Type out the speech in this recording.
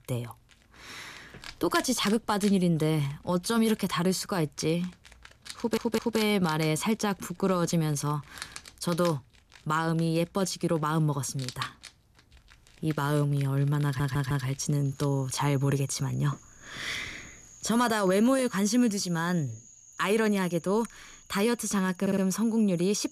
똑같이 자극받은 일인데 어쩜 이렇게 다를 수가 있지. 후배의 말에 살짝 부끄러워지면서 저도 마음이 예뻐지기로 마음 먹었습니다. 이 마음이 얼마나 갈지는 또잘 모르겠지만요. 저마다 외모에 관심을 두지만 아이러니하게도 다이어트 장학금 성공률이